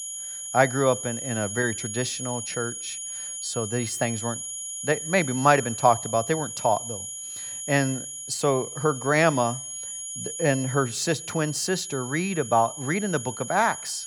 I grew up in, in a very traditional church, so these things weren't, they maybe might have been talked about. They weren't taught, though. And so her grandma and her sis, twin sister read about reading the book of Acts.